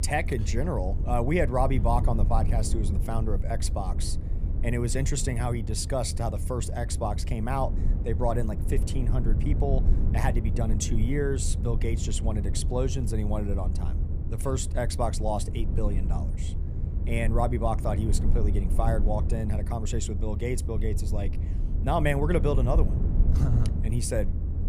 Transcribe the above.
tech in general, uh, we had Robbie Bach on the podcast who was the founder of Xbox, and it was interesting how he discussed how the first Xbox came out. They brought in like fifteen hundred people. It had to be done in two years. Bill Gates just wanted explosions, and he wanted it on time. The first mm-hmm. Xbox lost eight billion dollars. And Robbie Bach thought he was completely getting fired. Walked in, had a conversation with Bill Gates. Bill Gates is like, "No, nah, man, we're going to build another one." and he said,